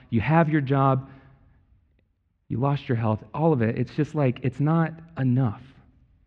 you have your job, you lost your health. All of it, it's just like it's not enough.